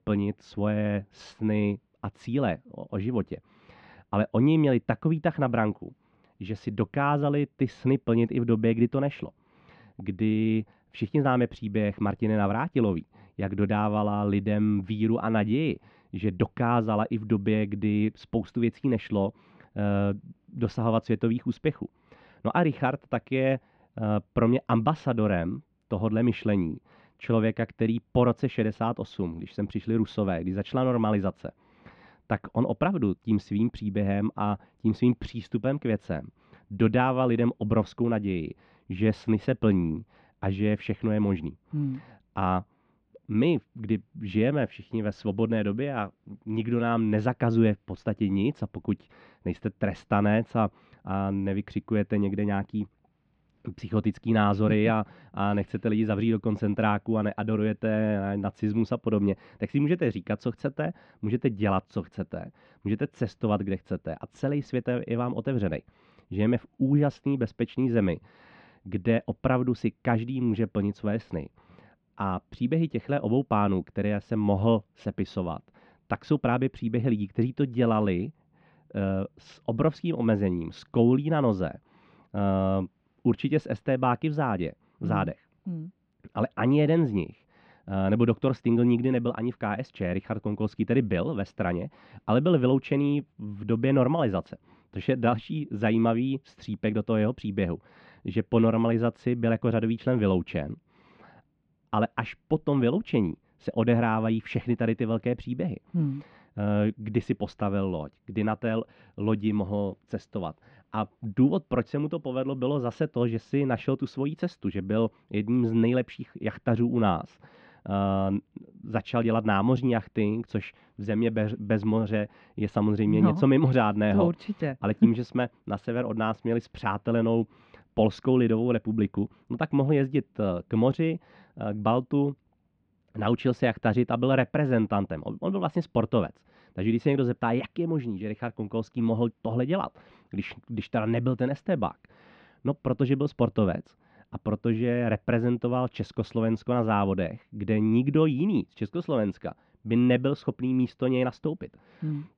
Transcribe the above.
plnit svoje sny a cíle o, o životě. Ale oni měli takový tah na branku, že si dokázali ty sny plnit i v době, kdy to nešlo. Kdy všichni známe příběh Martiny Navrátilový, jak dodávala lidem víru a naději, že dokázala i v době, kdy spoustu věcí nešlo, e, dosahovat světových úspěchů. No a Richard také pro mě ambasadorem tohodle myšlení člověka, který po roce 68, když sem přišli Rusové, kdy začala normalizace, tak on opravdu tím svým příběhem a tím svým přístupem k věcem dodává lidem obrovskou naději, že sny se plní a že všechno je možný. Hmm. A my, kdy žijeme všichni ve svobodné době a nikdo nám nezakazuje v podstatě nic a pokud nejste trestanec a, a nevykřikujete někde nějaký psychotický názory a, a, nechcete lidi zavřít do koncentráku a neadorujete nacismus a podobně, tak si můžete říkat, co chcete, můžete dělat, co chcete, můžete cestovat, kde chcete a celý svět je vám otevřený. Žijeme v úžasný, bezpečné zemi, kde opravdu si každý může plnit své sny. A příběhy těchto obou pánů, které jsem mohl sepisovat, tak jsou právě příběhy lidí, kteří to dělali uh, s obrovským omezením, s koulí na noze, uh, Určitě s STBáky báky v, záde, v zádech. Ale ani jeden z nich, nebo doktor Stingl nikdy nebyl ani v KSČ, Richard Konkolský tedy byl ve straně, ale byl vyloučený v době normalizace. To je další zajímavý střípek do toho jeho příběhu. Že po normalizaci byl jako řadový člen vyloučen, ale až po tom vyloučení, se odehrávají všechny tady ty velké příběhy. Hmm. Kdy si postavil loď, kdy na té lodi mohl cestovat. A důvod, proč se mu to povedlo, bylo zase to, že si našel tu svoji cestu, že byl jedním z nejlepších jachtařů u nás. Začal dělat námořní jachty, což v země bez moře je samozřejmě no, něco mimořádného. To určitě. Ale tím, že jsme na sever od nás měli přátelenou Polskou Lidovou republiku, no tak mohl jezdit k moři, k Baltu, Naučil se jak tařit a byl reprezentantem. On byl vlastně sportovec. Takže když se někdo zeptá, jak je možný, že Richard Konkovský mohl tohle dělat, když, když teda nebyl ten estebak. no, protože byl sportovec a protože reprezentoval Československo na závodech, kde nikdo jiný z Československa by nebyl schopný místo něj nastoupit. Hmm.